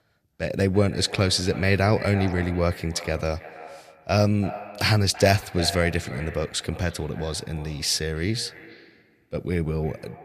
but they weren't as close as it made out. Only really working together. Um, Hannah's death was very different in the books compared to what it was in the series, but we will